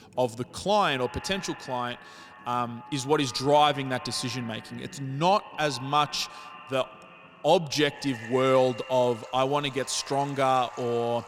of the client or potential client um, is what is driving that decision making. It's not as much the Objective world of I want to get stronger or